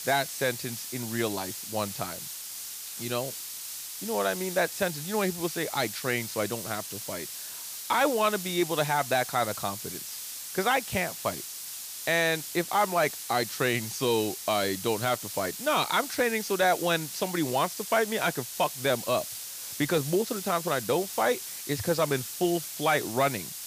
that sentence in real life one time. You know, you know what I mean. That sentence. You know when people say, "I train so I don't have to fight." I want to be able to have that kind of confidence because I can't fight. And if I'm like, I train so I don't have to fight. No, I'm training so that when somebody wants to fight me, I can fuck them up. Because most of the times when I don't fight, it's because I'm in full flight running